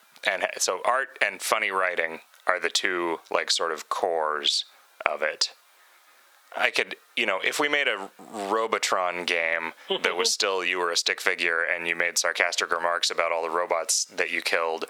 and so art and funny writing are the two like sort of cores of it. I could you know, if we made a Robotron game that was still you were a stick figure and you made sarcastic remarks about all the robots that you killed,